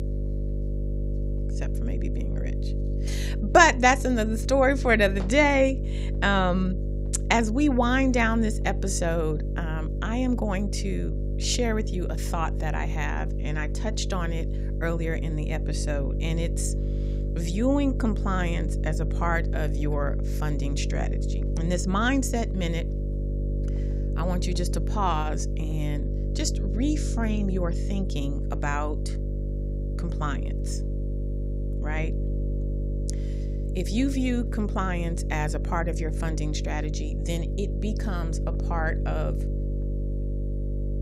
except for maybe being rich but that's another story for another day um, as we wind down this episode um, i am going to share with you a thought that i have and i touched on it earlier in the episode and it's viewing compliance as a part of your funding strategy in this mindset minute i want you just to pause and just reframe your thinking about compliance right if you view compliance as a part of your funding strategy, then it becomes a part of